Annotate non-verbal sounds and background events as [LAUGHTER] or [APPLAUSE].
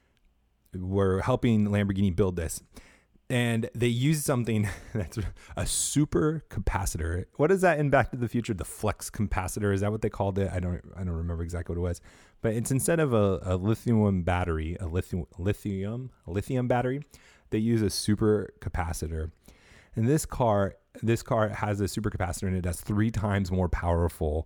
were helping Lamborghini build this, and they used something [LAUGHS] that's a super capacitor. What is that in Back to the Future? The Flex capacitor is that what they called it? I don't I don't remember exactly what it was, but it's instead of a, a lithium battery, a lithium lithium a lithium battery, they use a super capacitor. And this car, this car has a super capacitor, and it that's three times more powerful